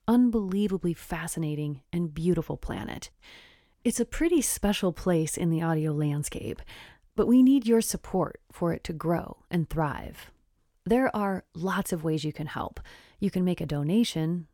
unbelievably fascinating and beautiful planet. It's a pretty special place in the audio landscape, but we need your support for it to grow and thrive. There are lots of ways you can help. You can make a donation